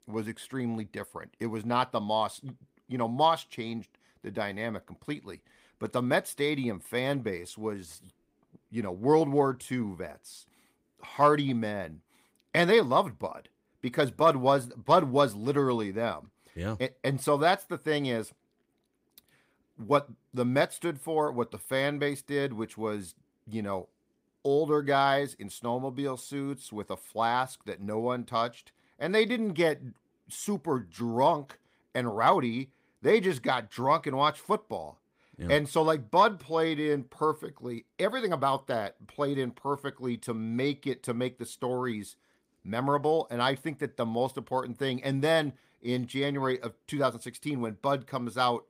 was extremely different. It was not the Moss, you know, Moss changed the dynamic completely. But the Met Stadium fan base was, you know, World War II vets, hardy men. And they loved Bud because Bud was Bud was literally them. Yeah. And, and so that's the thing is what the Met stood for, what the fan base did, which was, you know, older guys in snowmobile suits with a flask that no one touched. And they didn't get super drunk and rowdy. They just got drunk and watched football. Yeah. and so like bud played in perfectly everything about that played in perfectly to make it to make the stories memorable and i think that the most important thing and then in january of 2016 when bud comes out